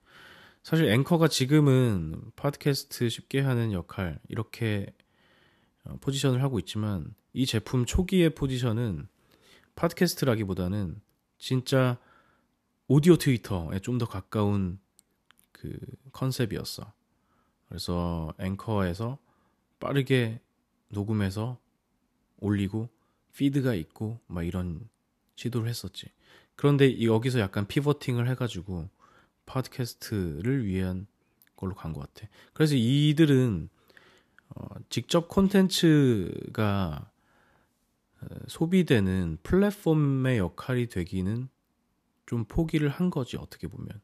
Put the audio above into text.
사실, 앵커가 지금은 팟캐스트 쉽게 하는 역할, 이렇게 포지션을 하고 있지만, 이 제품 초기의 포지션은 팟캐스트라기보다는 진짜 오디오 트위터에 좀더 가까운 그 컨셉이었어. 그래서 앵커에서 빠르게 녹음해서 올리고, 피드가 있고, 막 이런 시도를 했었지. 그런데 여기서 약간 피버팅을 해가지고, 팟캐스트를 위한 걸로 간것 같아. 그래서 이들은 직접 콘텐츠가 소비되는 플랫폼의 역할이 되기는 좀 포기를 한 거지 어떻게 보면